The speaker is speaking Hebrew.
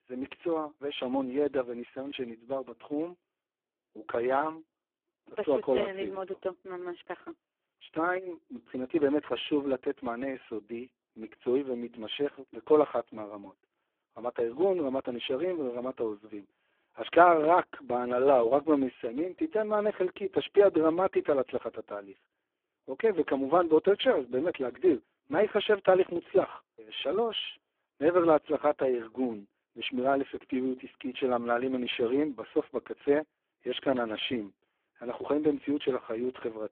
זה מקצוע, ויש המון ידע וניסיון שנצבר בתחום. הוא קיים, תעשו הכל להסים אותו. פשוט ללמוד אותו, ממש ככה. שתיים, מבחינתי באמת חשוב לתת מענה יסודי, מקצועי ומתמשך לכל אחת מהרמות. רמת הארגון, רמת הנשארים ורמת העוזבים. השקעה רק בהנהלה או רק במסיימים תיתן מענה חלקי, תשפיע דרמטית על הצלחת התהליך. אוקיי, okay, וכמובן באותו הקשר, אז באמת להגדיר, מה ייחשב תהליך מוצלח? שלוש, מעבר להצלחת הארגון ושמירה על אפקטיביות עסקית של המנהלים הנשארים, בסוף, בקצה, יש כאן אנשים. אנחנו חיים במציאות של אחריות